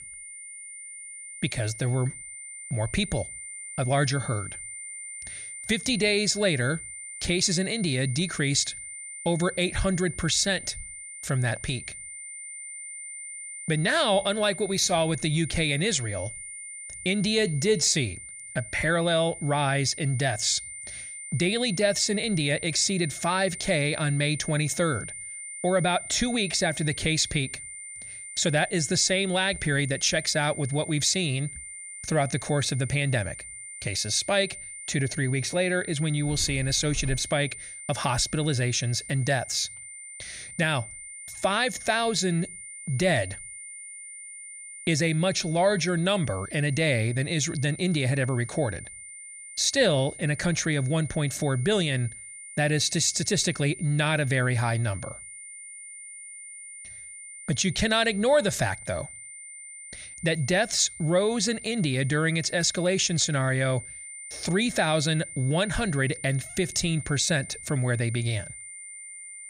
because there were more people, a larger herd. 50 days later, cases in India decreased over 800% from that peak. But now, unlike what we saw with the UK and Israel, India did see a parallel rise in deaths. Daily deaths in India exceeded 5K on May 23rd. Or about two weeks after the case peak. So that is the same lag period that checks out with what we've seen throughout the course of the pandemic. Cases spike, two to three weeks later is when you will see an associative spike of hospitalizations and deaths. Now, 5,000 dead is a much larger number in a day than, Israel, than India had ever recorded. Still, in a country of 1.4 billion, that is statistically not a very high number. But you cannot ignore the fact, though, that deaths rose in India during its escalation scenario 3,115% from where they began.